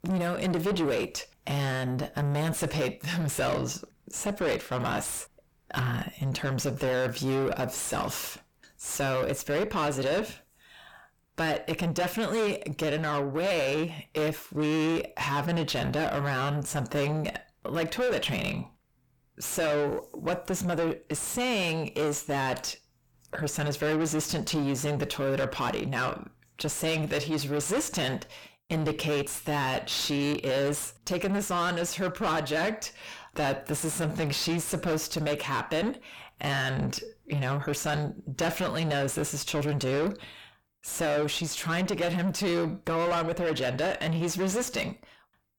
you know, individuate and emancipate themselves, separate from us uh, in terms of their view of self. So it's very positive, but it can definitely get in our way if we have an agenda around something like toilet training. So, what this mother is saying is that. Her son is very resistant to using the toilet or potty. Now, just saying that he's resistant indicates that she is taking this on as her project, that this is something she's supposed to make happen. And, you know, her son definitely knows this as children do. So she's trying to get him to go along with her agenda and he's resisting.